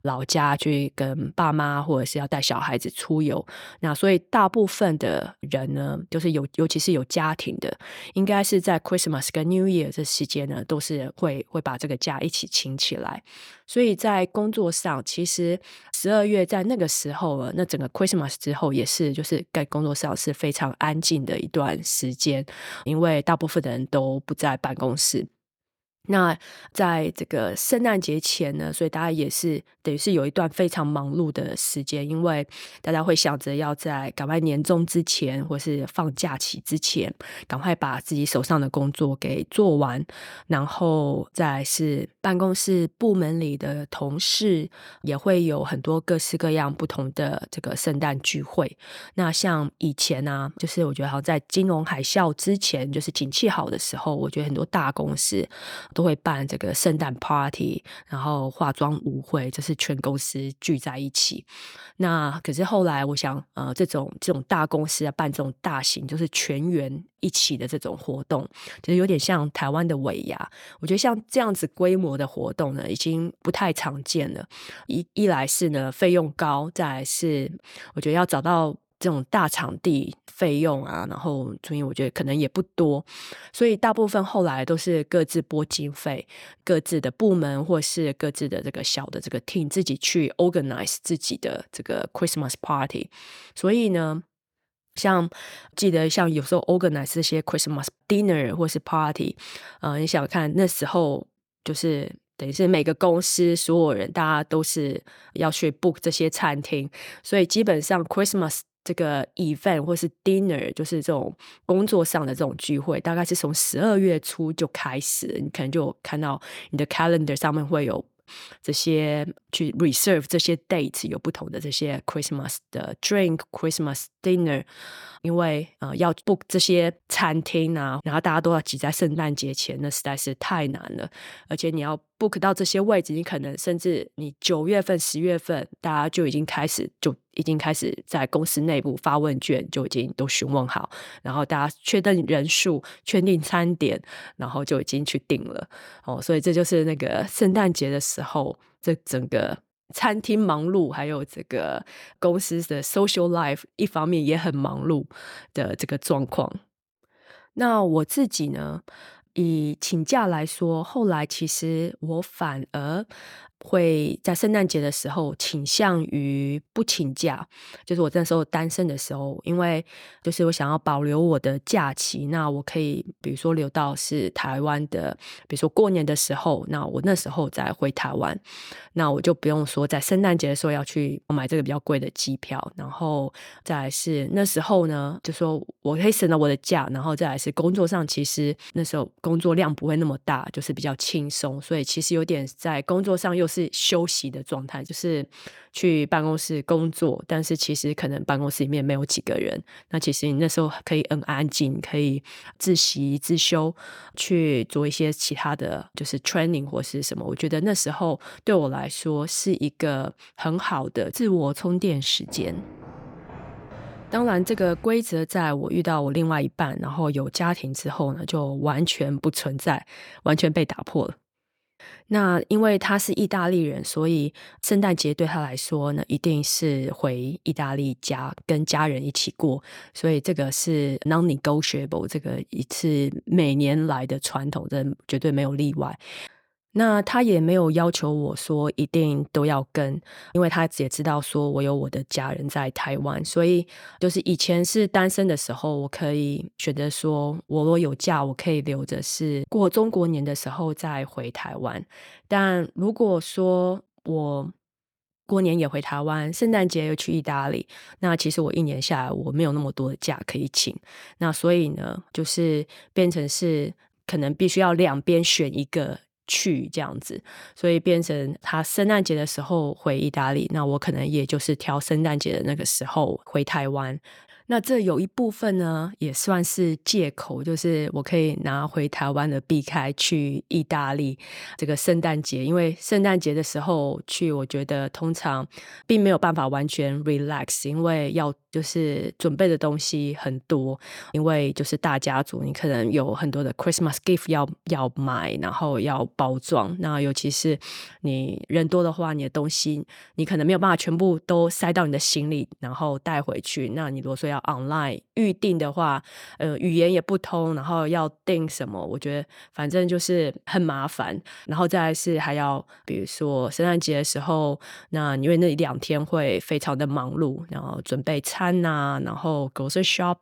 老家去跟爸妈，或者是要带小孩子出游，那所以大部分的人呢，就是有尤其是有家庭的，应该是在 Christmas 跟 New Year 这期间呢都。都是会会把这个家一起请起来，所以在工作上，其实十二月在那个时候了，那整个 Christmas 之后也是，就是在工作上是非常安静的一段时间，因为大部分的人都不在办公室。那在这个圣诞节前呢，所以大家也是等于是有一段非常忙碌的时间，因为大家会想着要在赶快年终之前，或是放假期之前，赶快把自己手上的工作给做完。然后再是办公室部门里的同事也会有很多各式各样不同的这个圣诞聚会。那像以前啊，就是我觉得好像在金融海啸之前，就是景气好的时候，我觉得很多大公司。都会办这个圣诞 party，然后化妆舞会，就是全公司聚在一起。那可是后来，我想，呃，这种这种大公司啊，办这种大型，就是全员一起的这种活动，就是有点像台湾的尾牙。我觉得像这样子规模的活动呢，已经不太常见了。一一来是呢，费用高；再来是，我觉得要找到。这种大场地费用啊，然后所以我觉得可能也不多，所以大部分后来都是各自拨经费，各自的部门或是各自的这个小的这个 team 自己去 organize 自己的这个 Christmas party。所以呢，像记得像有时候 organize 这些 Christmas dinner 或是 party，呃，你想看那时候就是等于是每个公司所有人大家都是要去 book 这些餐厅，所以基本上 Christmas。这个 event 或是 dinner，就是这种工作上的这种聚会，大概是从十二月初就开始，你可能就看到你的 calendar 上面会有这些去 reserve 这些 dates，有不同的这些 Christmas 的 drink、Christmas dinner，因为、呃、要 book 这些餐厅啊，然后大家都要挤在圣诞节前，那实在是太难了，而且你要。book 到这些位置，你可能甚至你九月份、十月份，大家就已经开始，就已经开始在公司内部发问卷，就已经都询问好，然后大家确定人数、确定餐点，然后就已经去订了。哦，所以这就是那个圣诞节的时候，这整个餐厅忙碌，还有这个公司的 social life 一方面也很忙碌的这个状况。那我自己呢？以请假来说，后来其实我反而。会在圣诞节的时候倾向于不请假，就是我那时候单身的时候，因为就是我想要保留我的假期，那我可以比如说留到是台湾的，比如说过年的时候，那我那时候再回台湾，那我就不用说在圣诞节的时候要去买这个比较贵的机票，然后再来是那时候呢，就说我可以省了我的假，然后再来是工作上其实那时候工作量不会那么大，就是比较轻松，所以其实有点在工作上又是休息的状态，就是去办公室工作，但是其实可能办公室里面没有几个人。那其实你那时候可以很安静，可以自习自修，去做一些其他的就是 training 或是什么。我觉得那时候对我来说是一个很好的自我充电时间。当然，这个规则在我遇到我另外一半，然后有家庭之后呢，就完全不存在，完全被打破了。那因为他是意大利人，所以圣诞节对他来说呢，一定是回意大利家跟家人一起过。所以这个是 non n g o s h a b o 这个一次每年来的传统的绝对没有例外。那他也没有要求我说一定都要跟，因为他也知道说我有我的家人在台湾，所以就是以前是单身的时候，我可以选择说我果有假，我可以留着是过中国年的时候再回台湾。但如果说我过年也回台湾，圣诞节又去意大利，那其实我一年下来我没有那么多的假可以请。那所以呢，就是变成是可能必须要两边选一个。去这样子，所以变成他圣诞节的时候回意大利，那我可能也就是挑圣诞节的那个时候回台湾。那这有一部分呢，也算是借口，就是我可以拿回台湾的，避开去意大利这个圣诞节。因为圣诞节的时候去，我觉得通常并没有办法完全 relax，因为要就是准备的东西很多，因为就是大家族，你可能有很多的 Christmas gift 要要买，然后要包装。那尤其是你人多的话，你的东西你可能没有办法全部都塞到你的行李，然后带回去。那你如果要。online 预定的话，呃，语言也不通，然后要定什么，我觉得反正就是很麻烦，然后再来是还要，比如说圣诞节的时候，那因为那两天会非常的忙碌，然后准备餐呐、啊，然后 g o c e